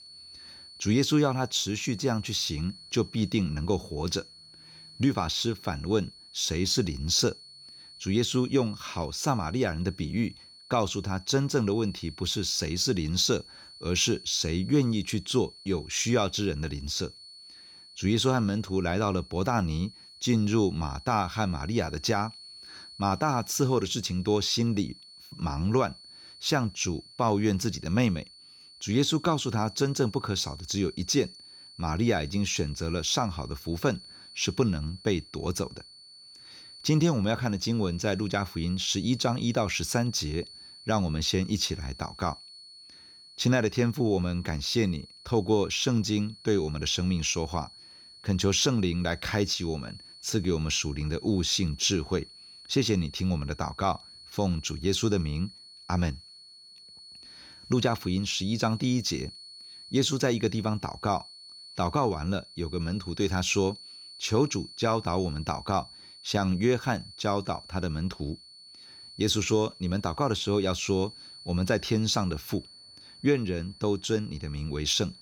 。主耶稣要他持续这样去行，就必定能够活着。律法师反问：“谁是邻舍？”主耶稣用好撒玛利亚人的比喻告诉他：“真正的问题不是谁是邻舍，而是谁愿意去做有需要之人的邻舍。”主耶稣和门徒来到了伯大尼，进入马大和玛利亚的家。马大伺候的事情多，心里忙乱，向主抱怨自己的妹妹。主耶稣告诉他，真正不可少的只有一件。”玛利亚已经选择了上好的福分，是不能被夺走的。今天我们要看的经文在路加福音十一章一到十三节。让我们先一起来祷告，亲爱的天父，我们感谢你透过圣经对我们的生命说话，恳求圣灵来开启我们，赐给我们属灵的悟性智慧。谢谢你听我们的祷告，奉主耶稣的名，阿门。路加福音十一章第一节，耶稣在一个地方祷告。祷告完了，有个门徒对他说：“求主教导我们祷告，向约翰教导他的门徒。”耶稣说：“你们祷告的时候，要说：我们在天上的父，愿人都尊你的名为圣